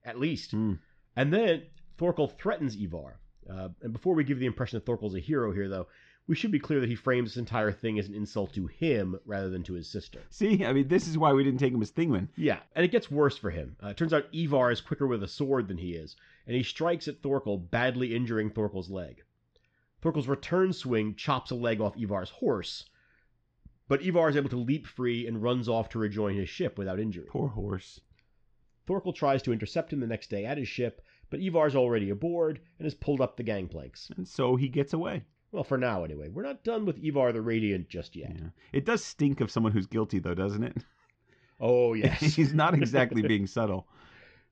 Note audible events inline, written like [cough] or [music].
At least. Mm. And then Thorkel threatens Ivar. Uh, and before we give the impression that Thorkel's a hero here, though, we should be clear that he frames this entire thing as an insult to him rather than to his sister. See, I mean, this is why we didn't take him as Thingman. Yeah, and it gets worse for him. Uh, it turns out Ivar is quicker with a sword than he is, and he strikes at Thorkel, badly injuring Thorkel's leg. Thorkel's return swing chops a leg off Ivar's horse, but Ivar is able to leap free and runs off to rejoin his ship without injury. Poor horse. Thorkel tries to intercept him the next day at his ship, but Ivar's already aboard and has pulled up the gangplanks. And so he gets away. Well, for now, anyway. We're not done with Ivar the Radiant just yet. Yeah. It does stink of someone who's guilty, though, doesn't it? Oh, yes. [laughs] He's not exactly [laughs] being subtle.